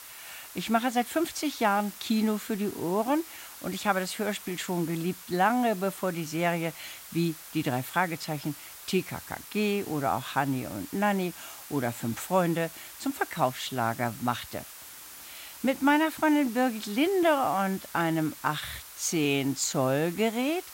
Ich mache seit 50 Jahren Kino für die Ohren und ich habe das Hörspiel schon geliebt, lange bevor die Serie wie die drei Fragezeichen TKKG oder auch Hani und Nanni oder Fünf Freunde zum Verkaufsschlager machte. Mit meiner Freundin Birgit Linde und einem 18 Zoll Gerät